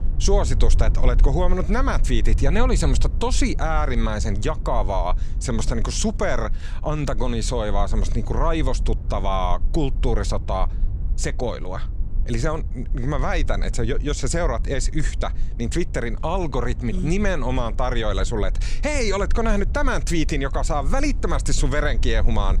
Suositusta, että oletko huomannut nämä twiitit ja ne oli semmoista tosi äärimmäisen jakavaa, semmoista niinku super antagonisoivaa, semmoista niinku raivostuttavaa kulttuurisota sekoilua. Eli se on, niin mä väitän, että jos sä seuraat edes yhtä, niin Twitterin algoritmit nimenomaan tarjoilee sulle, että hei, oletko nähnyt tämän twiitin, joka saa välittömästi sun veren kiehumaan